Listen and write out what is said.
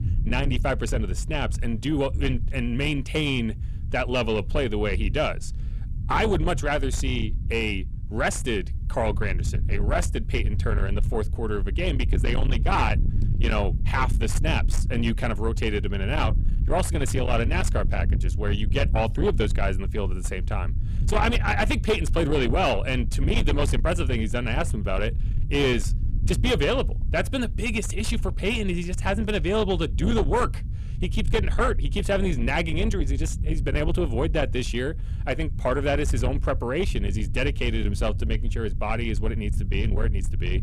95% of the snaps and do and, and maintain that level of play the way he does. I would much rather see a rested Carl Granderson, a rested Peyton Turner in the fourth quarter of a game because they only got, you know, half the snaps and you kind of rotated them in and out. You're also going to see a lot of NASCAR packages where you get all three of those guys in the field at the same time. So, I mean, I think Peyton's played really well. And to me, the most impressive thing he's done, I asked him about it, is. Just be available. That's been the biggest issue for Peyton is he just hasn't been available to do the work. He keeps getting hurt. He keeps having these nagging injuries. He just he's been able to avoid that this year. I think part of that is his own preparation is he's dedicated himself to making sure his body is what it needs to be and where it needs to be.